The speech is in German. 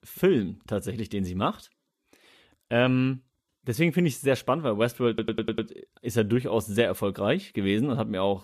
Film tatsächlich, den sie macht. Ähm, deswegen finde ich es sehr spannend, weil Westworld ist ja durchaus sehr erfolgreich gewesen und hat mir auch